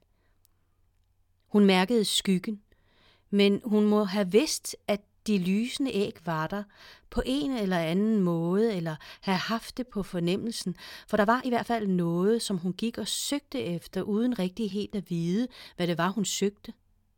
Hun mærkede skyggen, men hun må have vidst, at de lysende æg var der på en eller anden måde, eller have haft det på fornemmelsen, for der var i hvert fald noget, som hun gik og søgte efter, uden rigtig helt at vide, hvad det var, hun søgte.